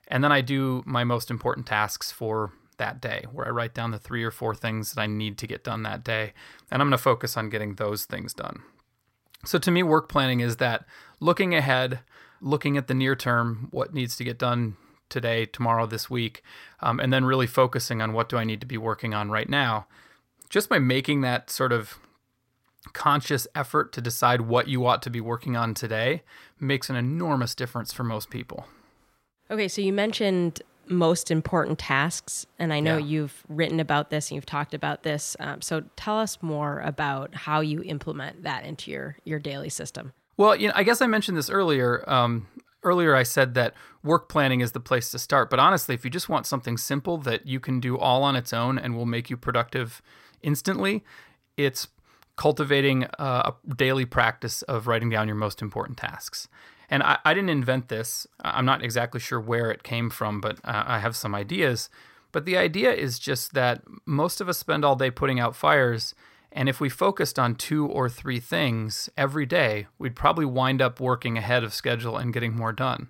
And then I do my most important tasks for. That day, where I write down the three or four things that I need to get done that day. And I'm going to focus on getting those things done. So, to me, work planning is that looking ahead, looking at the near term, what needs to get done today, tomorrow, this week, um, and then really focusing on what do I need to be working on right now. Just by making that sort of conscious effort to decide what you ought to be working on today makes an enormous difference for most people. Okay, so you mentioned. Most important tasks, and I know yeah. you've written about this and you've talked about this. Um, so tell us more about how you implement that into your your daily system. Well, you know, I guess I mentioned this earlier. Um, earlier, I said that work planning is the place to start. But honestly, if you just want something simple that you can do all on its own and will make you productive instantly, it's cultivating uh, a daily practice of writing down your most important tasks. And I, I didn't invent this. I'm not exactly sure where it came from, but uh, I have some ideas. But the idea is just that most of us spend all day putting out fires. And if we focused on two or three things every day, we'd probably wind up working ahead of schedule and getting more done.